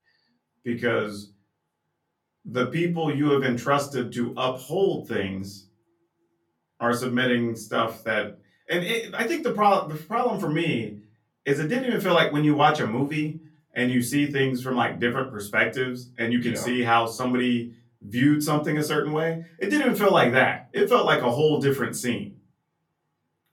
because the people you have entrusted to uphold things are submitting stuff that. And it, I think the problem the problem for me is it didn't even feel like when you watch a movie and you see things from like different perspectives, and you can yeah. see how somebody viewed something a certain way it didn't even feel like that it felt like a whole different scene